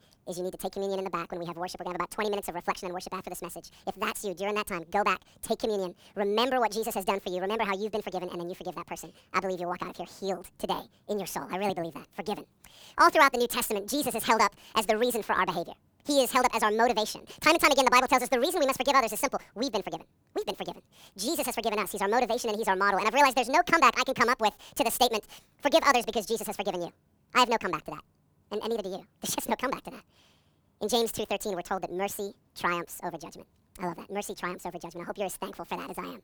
Is you need to take communion in the back when we have worship. We're gonna have about 20 minutes of reflection and worship after this message. If that's you, during that time, go back, take communion, remember what Jesus has done for you, remember how you've been forgiven, and then you forgive that person. I believe you'll walk out of here healed today in your soul. I really believe that. Forgiven. All throughout the New Testament, Jesus is held up as the reason for our behavior. He is held up as our motivation. Time and time again, the Bible tells us the reason we must forgive others is simple. We've been forgiven. We've been forgiven. Jesus has forgiven us. He's our motivation and he's our model. And I've realized there's no comeback I can come up with to the statement: forgive others because Jesus has forgiven you. I have no comeback to that. And, and neither do you. There's just no comeback to that. In James 2.13, we're told that mercy. Triumphs over judgment. I love that. Mercy triumphs over judgment. I hope you're as thankful for that as I am,